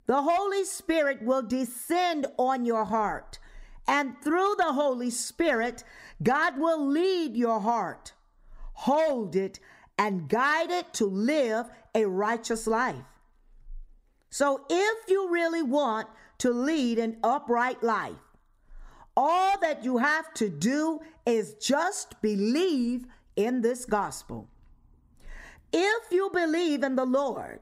The Holy Spirit will descend on your heart. And through the Holy Spirit, God will lead your heart, hold it, and guide it to live a righteous life. So, if you really want to lead an upright life, all that you have to do is just believe in this gospel. If you believe in the